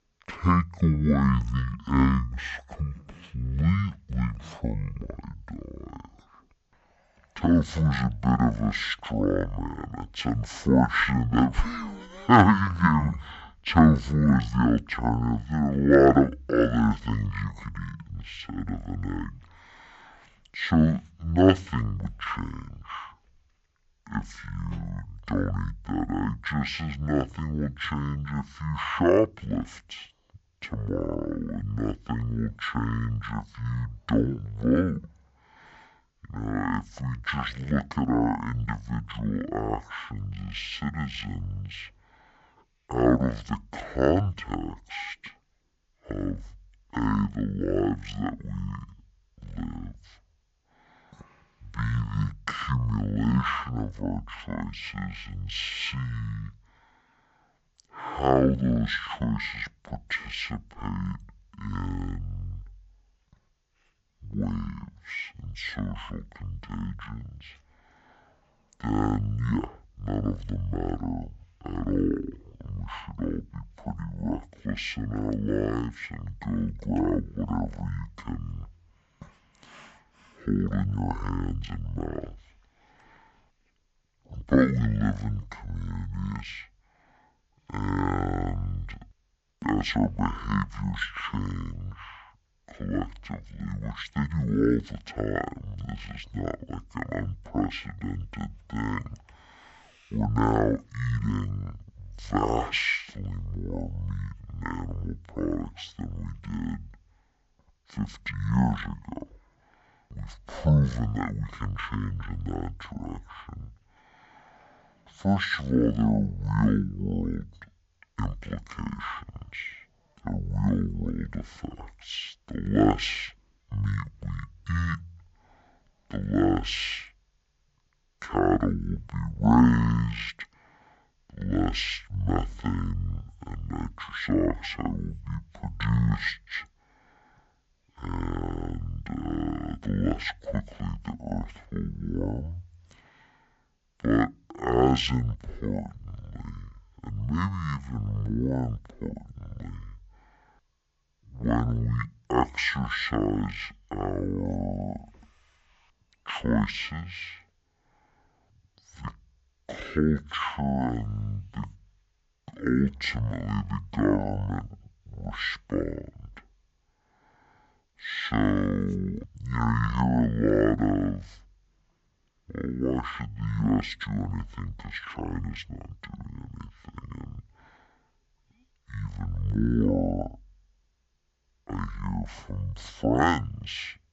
Take away the eggs completely from my diet. Tofu is a bit of a straw man. It's unfortunate that people gave tofu as the alternative. There are a lot of other things you could eat instead of an egg. So nothing would change if you don't eat that egg. Just as nothing will change if you shoplift tomorrow, and nothing will change if you don't vote. You know, if we just look at our individual actions as citizens, out of the context of a the lives that we live, b the accumulation of our choices, and c how those choices participate in waves and social contagions, then yeah, none of them matter at all. And we should all be pretty reckless in our lives and go grab whatever you can hold in your hands and mouth. But we live in communities, and as our behaviors change collectively, which they do all the time, this is not like an unprecedented thing, we're now eating vastly more meat and animal products than we did 50 years ago. We've proven that we can change in that direction. First of all, there are real-world implications. There are real-world effects. The less meat we eat, the less cattle will be raised, the less methane and nitrous oxide will be produced, and uh, the less quickly the Earth will warm. But as importantly, and maybe even more importantly, when we exercise our choices, the culture and the, ultimately the government respond. So you know, you hear a lot of well, why should the u.s. do anything? because china's not doing anything. and even more, i hear from friends,